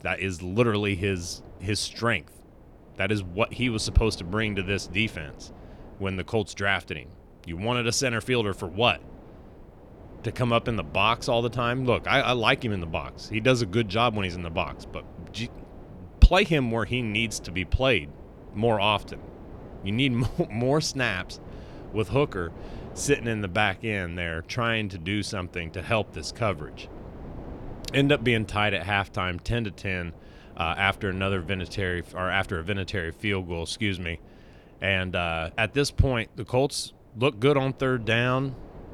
That is literally his his strength. That is what he was supposed to bring to this defense when the Colts drafted him. You wanted a center fielder for what? to come up in the box all the time look I, I like him in the box he does a good job when he's in the box but play him where he needs to be played more often you need more, more snaps with hooker sitting in the back end there trying to do something to help this coverage end up being tied at halftime 10 to 10 uh, after another venetary or after a venetary field goal excuse me and uh, at this point the colts look good on third down